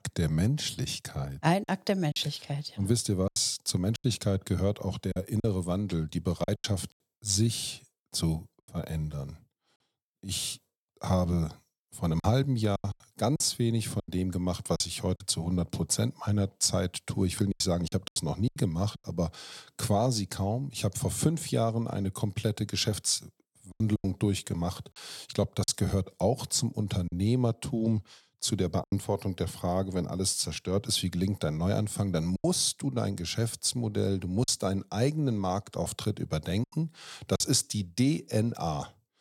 der Menschlichkeit. Ein Akt der Menschlichkeit, ja. Und wisst ihr was, zur Menschlichkeit gehört auch der innere Wandel, die Bereitschaft, sich zu verändern. Ich habe vor einem halben Jahr ganz wenig von dem gemacht, was ich heute zu 100 Prozent meiner Zeit tue. Ich will nicht sagen, ich habe das noch nie gemacht, aber quasi kaum. Ich habe vor fünf Jahren eine komplette Geschäfts durchgemacht. Ich glaube, das gehört auch zum Unternehmertum, zu der Beantwortung der Frage, wenn alles zerstört ist, wie gelingt dein Neuanfang? Dann musst du dein Geschäftsmodell, du musst deinen eigenen Marktauftritt überdenken. Das ist die DNA.